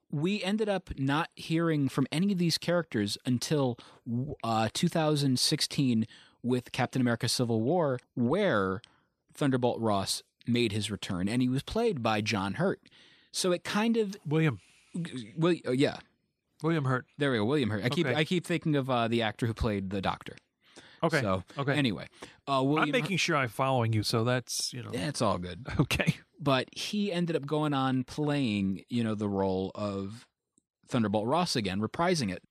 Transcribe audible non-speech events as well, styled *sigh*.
we ended up not hearing from any of these characters until uh, 2016 with Captain America: Civil War, where Thunderbolt Ross made his return, and he was played by John Hurt. So it kind of William, will, uh, yeah, William Hurt. There we go, William Hurt. I keep okay. I keep thinking of uh, the actor who played the Doctor. Okay. So, okay. Anyway, uh, I'm making Hurt. sure I'm following you. So that's you know that's yeah, all good. *laughs* okay but he ended up going on playing you know the role of Thunderbolt Ross again reprising it